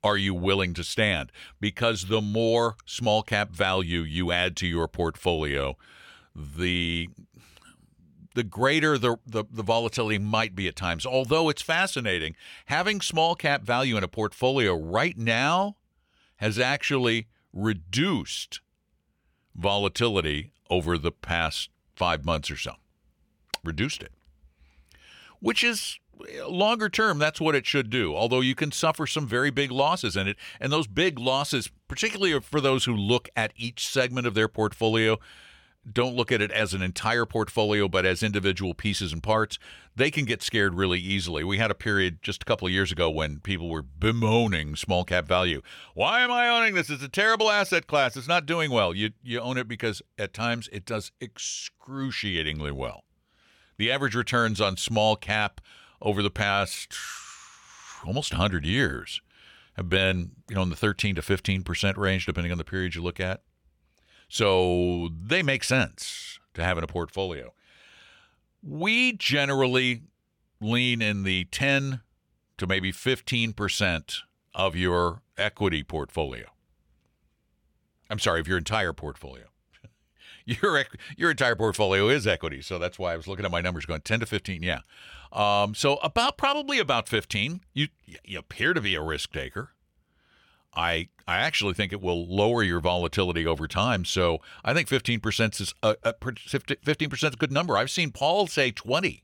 are you willing to stand? Because the more small cap value you add to your portfolio, the, the greater the, the, the volatility might be at times. Although it's fascinating, having small cap value in a portfolio right now has actually reduced volatility over the past five months or so reduced it. Which is longer term, that's what it should do, although you can suffer some very big losses in it. And those big losses, particularly for those who look at each segment of their portfolio, don't look at it as an entire portfolio, but as individual pieces and parts, they can get scared really easily. We had a period just a couple of years ago when people were bemoaning small cap value. Why am I owning this? It's a terrible asset class. It's not doing well. You you own it because at times it does excruciatingly well. The average returns on small cap over the past almost 100 years have been, you know, in the 13 to 15 percent range, depending on the period you look at. So they make sense to have in a portfolio. We generally lean in the 10 to maybe 15 percent of your equity portfolio. I'm sorry, of your entire portfolio. Your, your entire portfolio is equity, so that's why I was looking at my numbers, going ten to fifteen. Yeah, um, so about probably about fifteen. You, you appear to be a risk taker. I I actually think it will lower your volatility over time. So I think fifteen percent is a fifteen a good number. I've seen Paul say twenty,